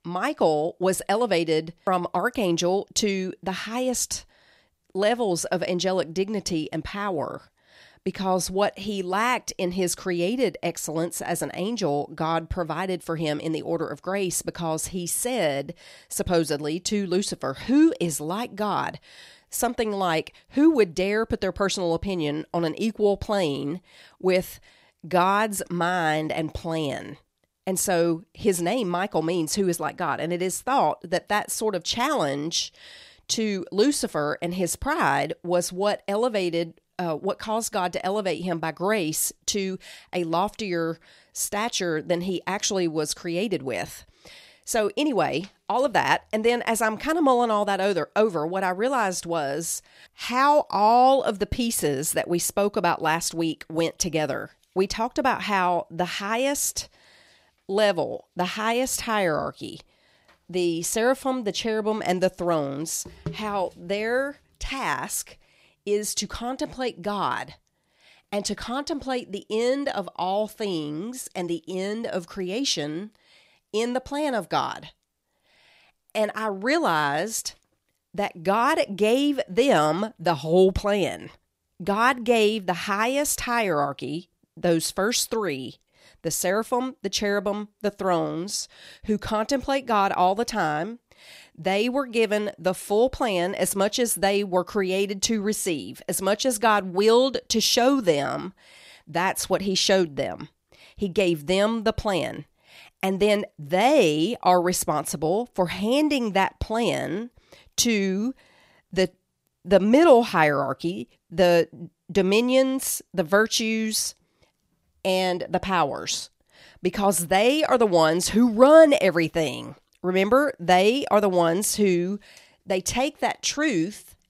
Michael was elevated from archangel to the highest levels of angelic dignity and power because what he lacked in his created excellence as an angel, God provided for him in the order of grace because he said, supposedly, to Lucifer, Who is like God? Something like, Who would dare put their personal opinion on an equal plane with God's mind and plan? And so his name, Michael, means who is like God. And it is thought that that sort of challenge to Lucifer and his pride was what elevated, uh, what caused God to elevate him by grace to a loftier stature than he actually was created with. So, anyway, all of that. And then, as I'm kind of mulling all that over, what I realized was how all of the pieces that we spoke about last week went together. We talked about how the highest. Level the highest hierarchy, the seraphim, the cherubim, and the thrones, how their task is to contemplate God and to contemplate the end of all things and the end of creation in the plan of God. And I realized that God gave them the whole plan. God gave the highest hierarchy, those first three. The seraphim, the cherubim, the thrones who contemplate God all the time, they were given the full plan as much as they were created to receive, as much as God willed to show them. That's what He showed them. He gave them the plan. And then they are responsible for handing that plan to the, the middle hierarchy the dominions, the virtues and the powers because they are the ones who run everything remember they are the ones who they take that truth